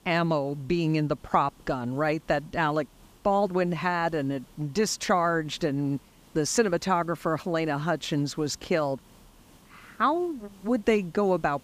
ammo being in the prop gun, right? That Alec Baldwin had and it discharged and the cinematographer Helena Hutchins was killed how would they go about